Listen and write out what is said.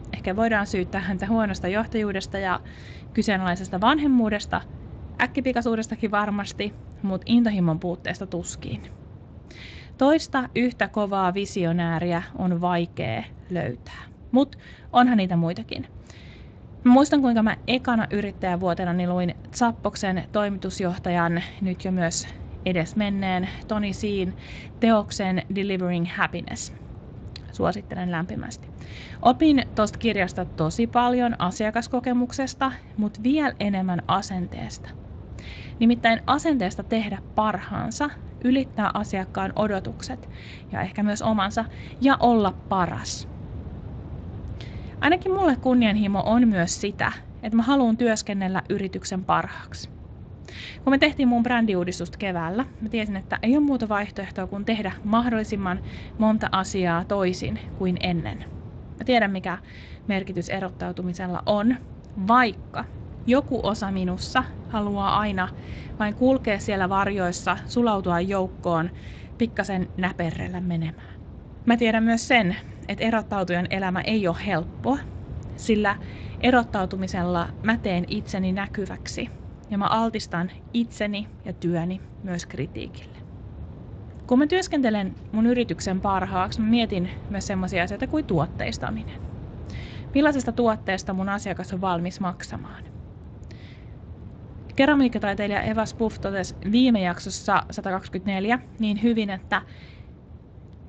voidaan syyttää häntä huonosta johtajuudesta ja kyseenalaisesta vanhemmuudesta, äkkipikasuudestakin varmasti, mutta intohimon puutteesta tuskin. Toista yhtä kovaa visionääriä on vaikea löytää. Mutta onhan niitä muitakin. Mä muistan, kuinka mä ekana yrittäjävuotena vuotena luin Zappoksen toimitusjohtajan, nyt jo myös edes menneen Toni Siin, teoksen Delivering Happiness. Suosittelen lämpimästi. Opin tuosta kirjasta tosi paljon asiakaskokemuksesta, mutta vielä enemmän asenteesta. Nimittäin asenteesta tehdä parhaansa ylittää asiakkaan odotukset ja ehkä myös omansa ja olla paras. Ainakin mulle kunnianhimo on myös sitä, että mä haluan työskennellä yrityksen parhaaksi. Kun me tehtiin mun brändiuudistusta keväällä, mä tiesin, että ei ole muuta vaihtoehtoa kuin tehdä mahdollisimman monta asiaa toisin kuin ennen. Mä tiedän, mikä merkitys erottautumisella on, vaikka joku osa minussa haluaa aina vain kulkea siellä varjoissa, sulautua joukkoon pikkasen näperrellä menemään. Mä tiedän myös sen, että erottautujan elämä ei ole helppoa, sillä erottautumisella mä teen itseni näkyväksi ja mä altistan itseni ja työni myös kritiikille. Kun mä työskentelen mun yrityksen parhaaksi, mä mietin myös sellaisia asioita kuin tuotteistaminen. Millaisesta tuotteesta mun asiakas on valmis maksamaan? keramiikkataiteilija Eva Spuff totesi viime jaksossa 124 niin hyvin, että